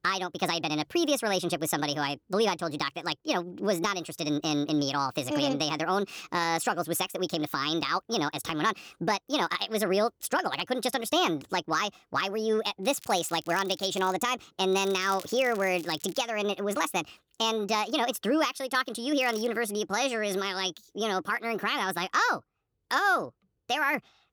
I don't, because I had been in a previous relationship with somebody who I believe I told you, Doc, that like, you know, was not interested in, in, in me at all physically. Mm-hmm. And they had their own uh, struggles with sex that we came to find out, you know, as time went on. But, you know, it was a real struggle. Like, I couldn't just understand, like, why why were you at this place? like we're on vacation all the time and then now here we're like together and it was less than. And uh, you know it's through actually talking to you here on the University of Pleasure is my like you know partner in crime and I was like, oh, oh, there are